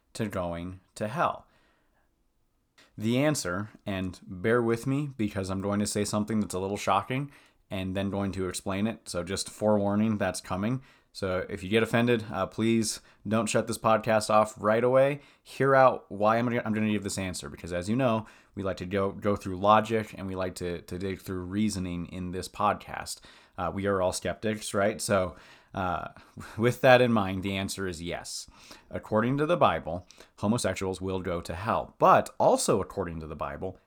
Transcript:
to going to hell? The answer, and bear with me because I'm going to say something that's a little shocking. And then going to explain it. So, just forewarning that's coming. So, if you get offended, uh, please don't shut this podcast off right away. Hear out why I'm going I'm to give this answer. Because, as you know, we like to go, go through logic and we like to, to dig through reasoning in this podcast. Uh, we are all skeptics, right? So, uh, with that in mind, the answer is yes. According to the Bible, homosexuals will go to hell. But also, according to the Bible,